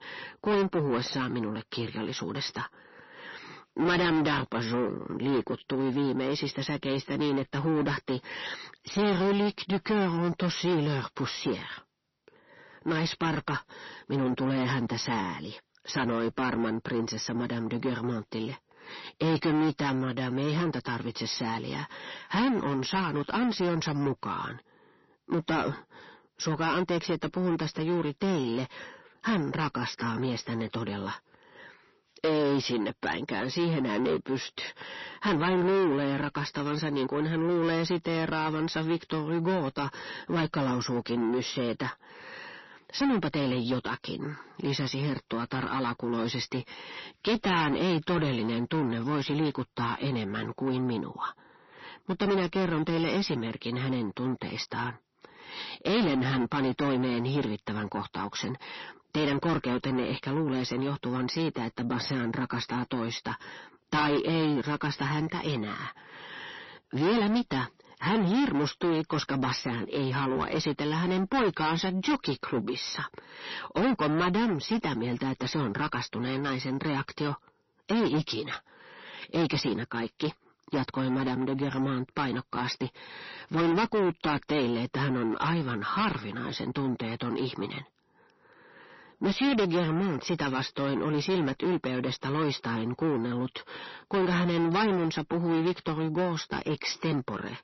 kuin puhuessaan minulle kirjallisuudesta. Madame d'Arpajon liikuttui viimeisistä säkeistä niin, että huudahti, «Se relique du cœur on tosi leur poussière. Naisparka, minun tulee häntä sääli, sanoi parman prinsessa Madame de Germantille. Eikö mitään, Madame, ei häntä tarvitse sääliä. Hän on saanut ansionsa mukaan. Mutta suokaa anteeksi, että puhun tästä juuri teille. Hän rakastaa miestänne todella. Ei sinne päinkään, siihen hän ei pysty. Hän vain luulee rakastavansa niin kuin hän luulee siteeraavansa Victor Goota, vaikka lausuukin mysseitä. Sanonpa teille jotakin, lisäsi Herttuatar alakuloisesti. Ketään ei todellinen tunne voisi liikuttaa enemmän kuin minua. Mutta minä kerron teille esimerkin hänen tunteistaan. Eilen hän pani toimeen hirvittävän kohtauksen. Teidän korkeutenne ehkä luulee sen johtuvan siitä, että Bassan rakastaa toista, tai ei rakasta häntä enää. Vielä mitä, hän hirmustui, koska Bassan ei halua esitellä hänen poikaansa jokiklubissa. Onko madame sitä mieltä, että se on rakastuneen naisen reaktio? Ei ikinä. Eikä siinä kaikki, jatkoi madame de Germain painokkaasti. Voin vakuuttaa teille, että hän on aivan harvinaisen tunteeton ihminen. Monsieur de Germant sitä vastoin oli silmät ylpeydestä loistaen kuunnellut, kuinka hänen vaimonsa puhui Victor Goosta ex tempore,